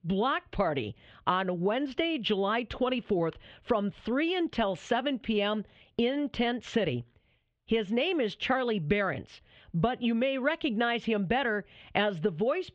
block party on Wednesday, July 24th from 3 until 7 p.m. in Tent City. His name is Charlie Behrens, but you may recognize him better as the voice